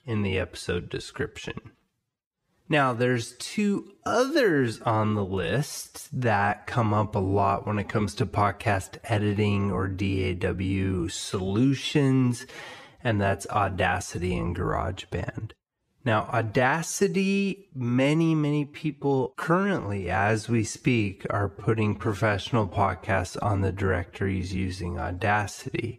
in the episode description now there's two others on the list that come up a lot when it comes to podcast editing or daw solutions and that's audacity and garageband now audacity many many people currently as we speak are putting professional podcasts on the directories using audacity